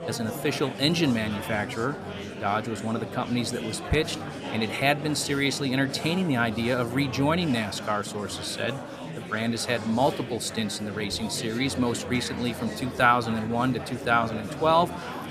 as an official engine manufacturer. Dodge was one of the companies that was pitched, and it had been seriously entertaining the idea of rejoining NASCAR, sources said. The brand has had multiple stints in the racing series, most recently from 2001 to 2012